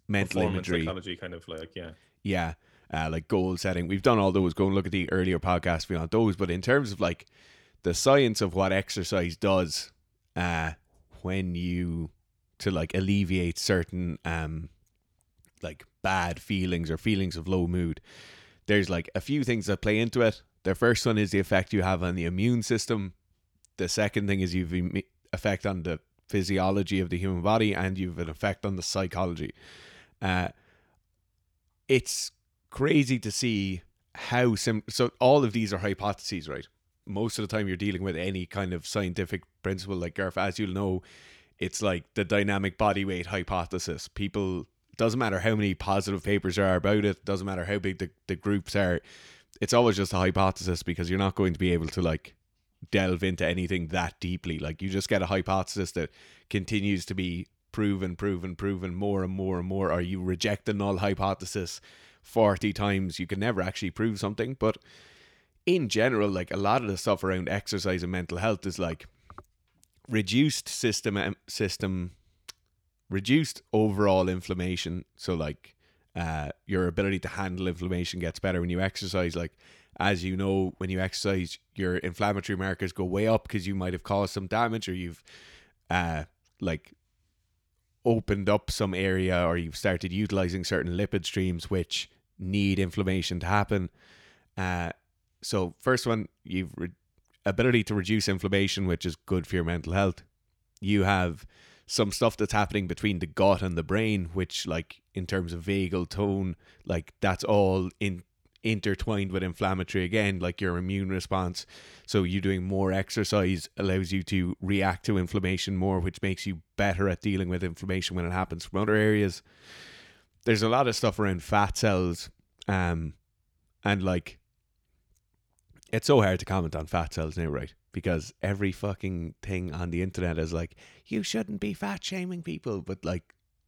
mental imagery, psychology kind of like yeah, yeah. Uh, like goal setting, we've done all those. Go and look at the earlier podcasts beyond those. But in terms of like the science of what exercise does, uh, when you to like alleviate certain um, like bad feelings or feelings of low mood, there's like a few things that play into it. The first one is the effect you have on the immune system, the second thing is you've effect on the physiology of the human body, and you've an effect on the psychology. Uh, it's crazy to see how sim- so all of these are hypotheses right most of the time you're dealing with any kind of scientific principle like gerf as you'll know it's like the dynamic body weight hypothesis people doesn't matter how many positive papers there are about it doesn't matter how big the, the groups are it's always just a hypothesis because you're not going to be able to like delve into anything that deeply like you just get a hypothesis that continues to be proven proven proven more and more and more are you rejecting the null hypothesis Forty times, you can never actually prove something. But in general, like a lot of the stuff around exercise and mental health is like reduced system system, reduced overall inflammation. So like, uh, your ability to handle inflammation gets better when you exercise. Like, as you know, when you exercise, your inflammatory markers go way up because you might have caused some damage or you've, uh, like opened up some area or you've started utilizing certain lipid streams which need inflammation to happen uh, so first one you've re- ability to reduce inflammation which is good for your mental health you have some stuff that's happening between the gut and the brain which like in terms of vagal tone like that's all in Intertwined with inflammatory again, like your immune response. So, you doing more exercise allows you to react to inflammation more, which makes you better at dealing with inflammation when it happens from other areas. There's a lot of stuff around fat cells. Um, and like it's so hard to comment on fat cells now, right? Because every fucking thing on the internet is like you shouldn't be fat shaming people, but like